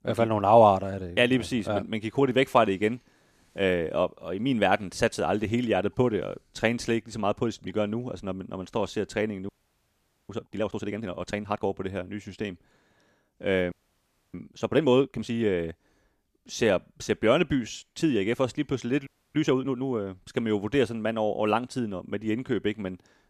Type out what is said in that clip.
fordi... fald nogle afarter af det. Ikke? Ja, lige ja. præcis. Ja. Men man gik hurtigt væk fra det igen. Øh, og, og i min verden satte sig aldrig hele hjertet på det, og trænede slet ikke lige så meget på det, som vi gør nu. Altså, når man, når man står og ser træningen nu, så de laver stort set ikke andet end at, at træne hardcore på det her nye system. Øh, så på den måde kan man sige. Øh, ser, ser Bjørnebys tid i også lige pludselig lidt lysere ud. Nu, nu øh, skal man jo vurdere sådan en mand over, over lang tid med de indkøb, ikke? Men,